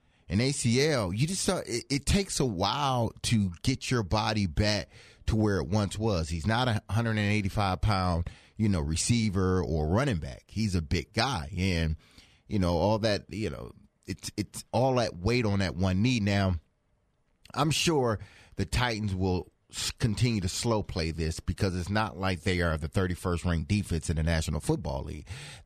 and acl, you just, start, it, it takes a while to get your body back to where it once was. he's not a 185-pound, you know, receiver or running back. he's a big guy. and, you know, all that, you know, it's, it's all that weight on that one knee. Now, I'm sure the Titans will continue to slow play this because it's not like they are the 31st ranked defense in the National Football League.